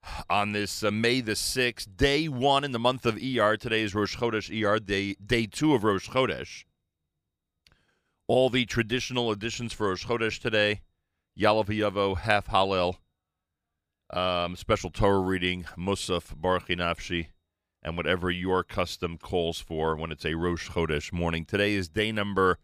on this uh, May the sixth, day one in the month of E.R. Today is Rosh Chodesh E.R. Day, day two of Rosh Chodesh. All the traditional additions for Rosh Chodesh today: Yavo, half Hallel, um, special Torah reading, Musaf, Baruch Inafshi, and whatever your custom calls for when it's a Rosh Chodesh morning. Today is day number.